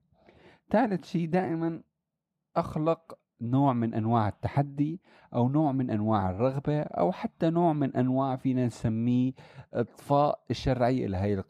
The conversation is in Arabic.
ثالث شيء دائما أخلق نوع من انواع التحدي او نوع من انواع الرغبه او حتى نوع من انواع فينا نسميه اطفاء الشرعيه لهي